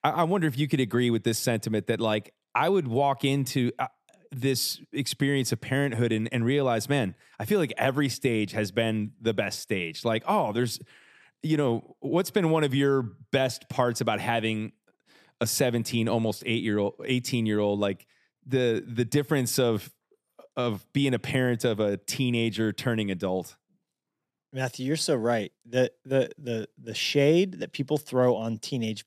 I wonder if you could agree with this sentiment that, like, I would walk into this experience of parenthood and, and realize, man, I feel like every stage has been the best stage. Like, oh, there's, you know, what's been one of your best parts about having a 17 almost 8 year old 18 year old like the the difference of of being a parent of a teenager turning adult. Matthew, you're so right. The the the the shade that people throw on teenage